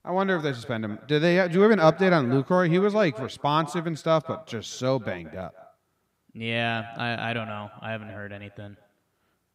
I wonder if they suspend him. They, uh, do they? Do we have an update on Lucor? He was like responsive and stuff, but just so banged up yeah i i don't know i haven't heard anything